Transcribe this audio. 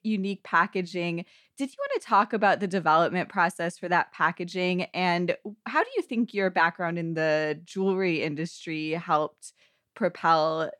unique packaging. Did you want to talk about the development process for that packaging? And how do you think your background in the jewelry industry helped propel